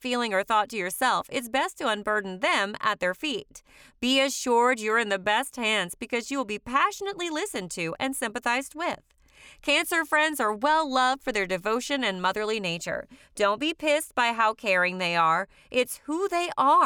feeling or thought to yourself, it's best to unburden them at their feet. Be assured you're in the best hands because you will be passionately listened to and sympathized with. Cancer friends are well loved for their devotion and motherly nature. Don't be pissed by how caring they are. It's who they